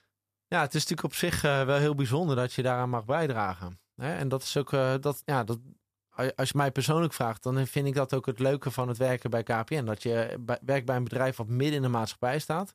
Ja, het is natuurlijk op zich wel heel bijzonder dat je daaraan mag bijdragen. En dat is ook, dat, ja, dat, als je mij persoonlijk vraagt, dan vind ik dat ook het leuke van het werken bij KPN. Dat je bij, werkt bij een bedrijf wat midden in de maatschappij staat.